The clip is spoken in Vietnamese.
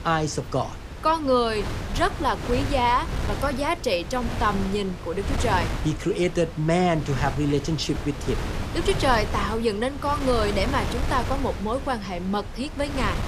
eyes of God. Con người rất là quý giá và có giá trị trong tầm nhìn của Đức Chúa Trời. He man to have with him. Đức Chúa Trời tạo dựng nên con người để mà chúng ta có một mối quan hệ mật thiết với Ngài.